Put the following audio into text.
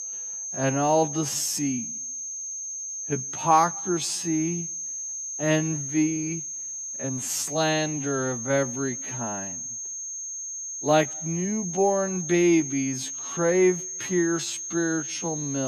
and all deceit hypocrisy envy and slander of every kind like newborn babies crave pure spiritual